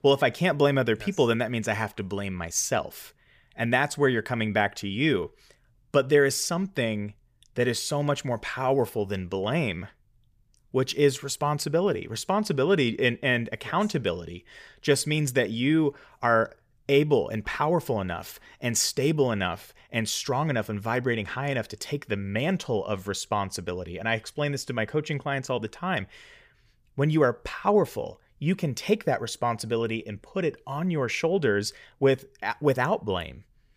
Well, if I can't blame other people, yes. then that means I have to blame myself. And that's where you're coming back to you. But there is something that is so much more powerful than blame, which is responsibility. Responsibility and, and accountability yes. just means that you are able and powerful enough and stable enough and strong enough and vibrating high enough to take the mantle of responsibility. And I explain this to my coaching clients all the time. When you are powerful, you can take that responsibility and put it on your shoulders with without blame